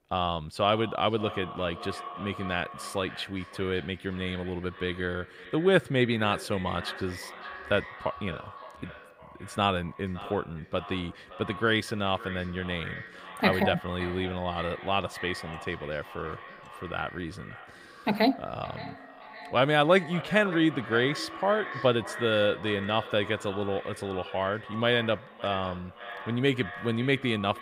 Um so I would I would look at like just making that slight tweak to it, make your name a little bit bigger. The width maybe not so much cuz that you know, it, it's not an important, but the but the grace enough and then your name. Okay. I would definitely leave in a lot of a lot of space on the table there for for that reason. Okay. Um I mean, I like, you can read the grace part, but it's the, the enough that gets a little, it's a little hard. You might end up, um, when you make it, when you make the enough